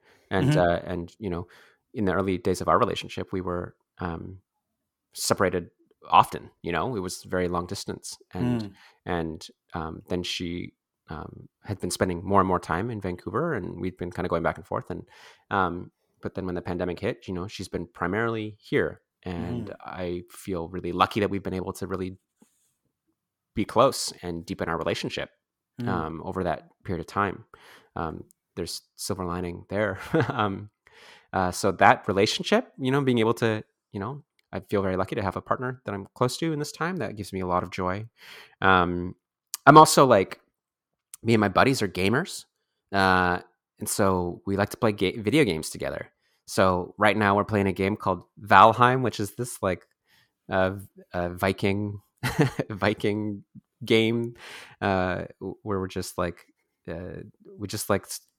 and mm-hmm. uh, and you know, in the early days of our relationship, we were um, separated. Often, you know, it was very long distance and mm. and um then she um, had been spending more and more time in Vancouver, and we'd been kind of going back and forth. and um but then when the pandemic hit, you know, she's been primarily here, and mm. I feel really lucky that we've been able to really be close and deepen our relationship mm. um over that period of time. Um, there's silver lining there. um, uh so that relationship, you know, being able to, you know, I feel very lucky to have a partner that I'm close to in this time. That gives me a lot of joy. Um, I'm also like me and my buddies are gamers, uh, and so we like to play ga- video games together. So right now we're playing a game called Valheim, which is this like uh, uh, Viking Viking game uh, where we're just like uh, we just like